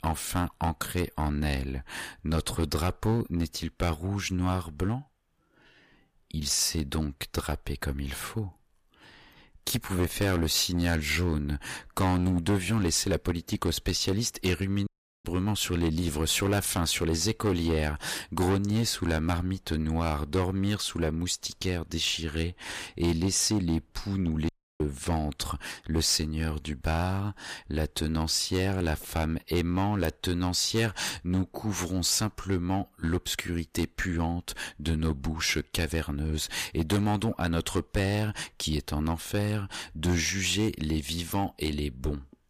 enfin ancrée en elle. Notre drapeau n'est-il pas rouge, noir, blanc Il s'est donc drapé comme il faut. Qui pouvait faire le signal jaune quand nous devions laisser la politique aux spécialistes et ruminer sombrement sur les livres, sur la faim, sur les écolières, grogner sous la marmite noire, dormir sous la moustiquaire déchirée et laisser les poux nous lécher le ventre, le seigneur du bar, la tenancière, la femme aimant, la tenancière, nous couvrons simplement l'obscurité puante de nos bouches caverneuses et demandons à notre père, qui est en enfer, de juger les vivants et les bons.